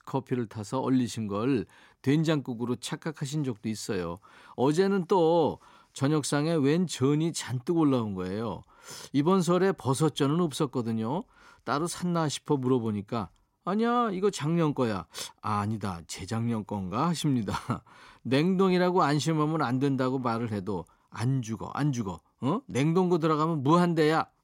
타서 올리신걸 된장국으로 착각하신 적도 있어요 어제는 또 저녁상에 웬 전이 잔뜩 올라온 거예요 이번 설에 버섯전은 없었거든요 따로 샀나 싶어 물어보니까 아니야 이거 작년 거야 아, 아니다 재작년 건가 하십니다 냉동이라고 안심하면 안 된다고 말을 해도 안 죽어, 안 죽어. 어? 냉동고 들어가면 무한대야